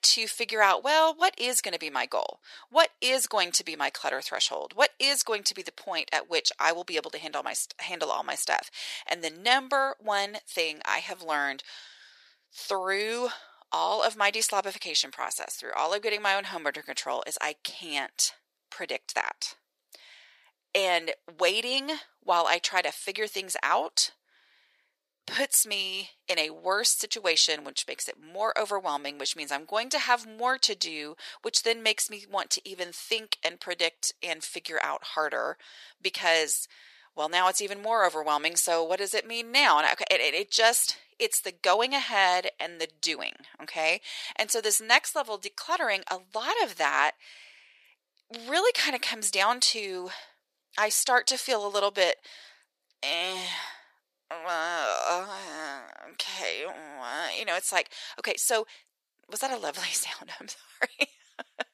to figure out, well, what is going to be my goal? What is going to be my clutter threshold? What is going to be the point at which I will be able to handle my handle all my stuff? And the number 1 thing I have learned through all of my deslobification process through all of getting my own home under control is I can't predict that. And waiting while I try to figure things out puts me in a worse situation, which makes it more overwhelming, which means I'm going to have more to do, which then makes me want to even think and predict and figure out harder because. Well, now it's even more overwhelming. So, what does it mean now? And I, okay, it, it just—it's the going ahead and the doing, okay. And so, this next level decluttering, a lot of that really kind of comes down to I start to feel a little bit. Eh, okay, you know, it's like okay. So, was that a lovely sound? I'm sorry.